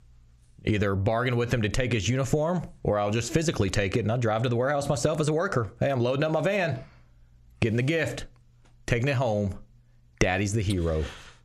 either bargain with him to take his uniform or I'll just physically take it and I'll drive to the warehouse myself as a worker. Hey, I'm loading up my van, getting the gift, taking it home. Daddy's the hero.